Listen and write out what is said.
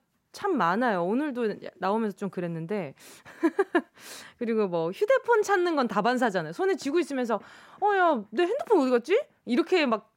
참 많아요 오늘도 나오면서 좀 그랬는데 그리고 뭐 휴대폰 찾는 건 다반사잖아요 손에 쥐고 있으면서 어야내 핸드폰 어디 갔지 이렇게 막